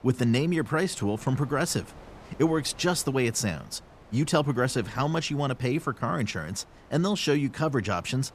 with the Name Your Price tool from Progressive. It works just the way it sounds. You tell Progressive how much you want to pay for car insurance, and they'll show you coverage options